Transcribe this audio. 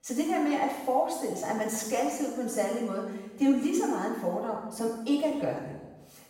Så det der med at forestille sig, at man skal se ud på en særlig måde, det er jo lige så meget en fordom, som ikke at gøre det.